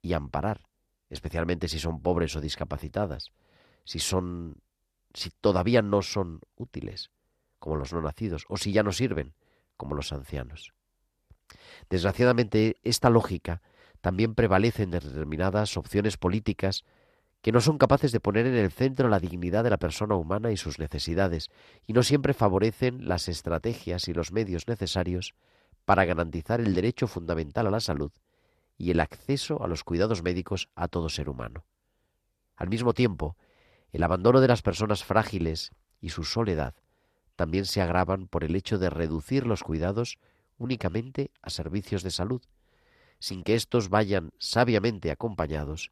y amparar, especialmente si son pobres o discapacitadas, si son si todavía no son útiles, como los no nacidos o si ya no sirven, como los ancianos. Desgraciadamente esta lógica también prevalece en determinadas opciones políticas que no son capaces de poner en el centro la dignidad de la persona humana y sus necesidades, y no siempre favorecen las estrategias y los medios necesarios para garantizar el derecho fundamental a la salud y el acceso a los cuidados médicos a todo ser humano. Al mismo tiempo, el abandono de las personas frágiles y su soledad también se agravan por el hecho de reducir los cuidados únicamente a servicios de salud, sin que estos vayan sabiamente acompañados